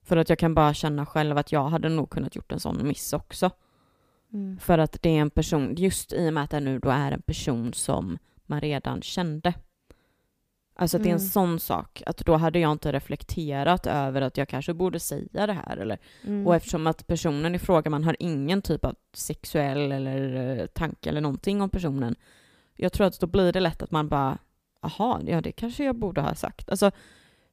För att jag kan bara känna själv att jag hade nog kunnat gjort en sån miss också. Mm. För att det är en person, just i och med att det är en person som man redan kände. Alltså mm. att det är en sån sak. Att då hade jag inte reflekterat över att jag kanske borde säga det här. Eller, mm. Och eftersom att personen i fråga, man har ingen typ av sexuell eller uh, tanke eller någonting om personen. Jag tror att då blir det lätt att man bara, aha ja det kanske jag borde ha sagt. Alltså,